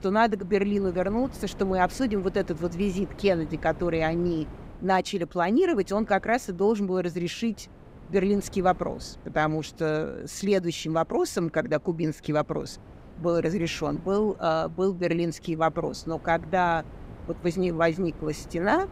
надо к Берлину вернуться, что мы обсудим вот этот вот визит Кеннеди, который они начали планировать, он как раз и должен был разрешить берлинский вопрос, потому что следующим вопросом, когда кубинский вопрос был разрешен, был, был берлинский вопрос. Но когда вот возник, возникла стена